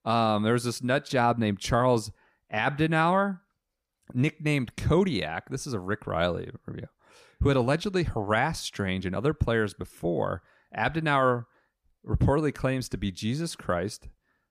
Um, there was this nut job named Charles Abdenauer, nicknamed Kodiak. This is a Rick Riley review, who had allegedly harassed Strange and other players before. Abdenauer reportedly claims to be Jesus Christ.